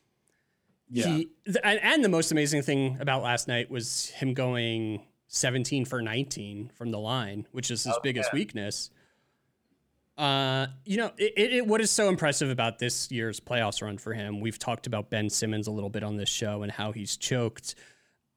Yeah, he, th- and, and the most amazing thing about last night was him going seventeen for nineteen from the line, which is his oh, biggest yeah. weakness. Uh, you know, it, it. What is so impressive about this year's playoffs run for him? We've talked about Ben Simmons a little bit on this show and how he's choked,